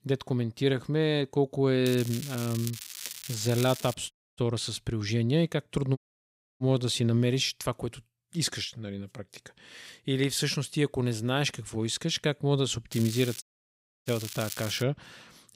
дето коментирахме колко е злета апстора с приложения и как трудно може да си намериш това, което искаш нали, на практика. Или всъщност ти, ако не знаеш какво искаш, как мога да се оптимизира цялата тази каша